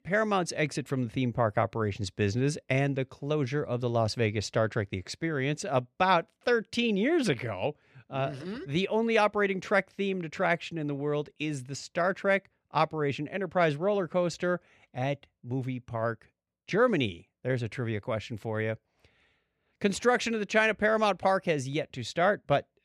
Paramount's exit from the theme park operations business and the closure of the Las Vegas Star Trek The Experience about 13 years ago, mm-hmm. uh, the only operating Trek themed attraction in the world is the Star Trek Operation Enterprise roller coaster at Movie Park Germany. There's a trivia question for you. Construction of the China Paramount Park has yet to start, but